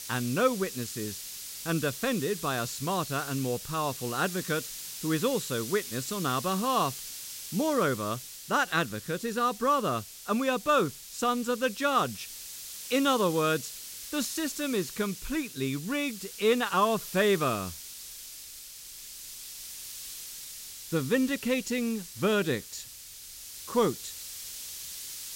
and no witnesses, and defended by a smarter and more powerful advocate who is also witness on our behalf. Moreover, that advocate is our brother and we are both sons of the judge in other words the system is completely rigged in our favor the vindicating verdict quote